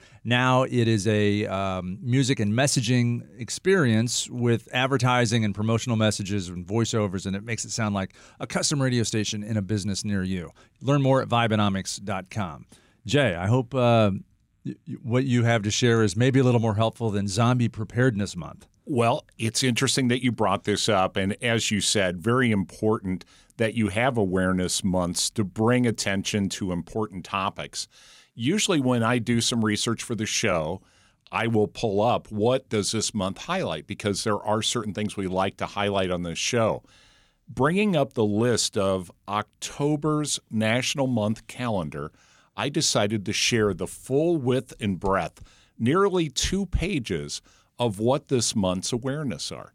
now it is a um, music and messaging experience with advertising and promotional messages and voiceovers, and it makes it sound like a custom radio station in a business near you. Learn more at vibonomics.com. Jay, I hope uh, what you have to share is maybe a little more helpful than Zombie Preparedness Month well it's interesting that you brought this up and as you said very important that you have awareness months to bring attention to important topics usually when i do some research for the show i will pull up what does this month highlight because there are certain things we like to highlight on this show bringing up the list of october's national month calendar i decided to share the full width and breadth nearly two pages of what this month's awareness are.